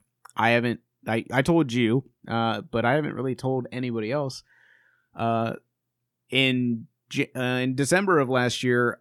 i haven't i, I told you uh but i haven't really told anybody else uh in uh, in December of last year,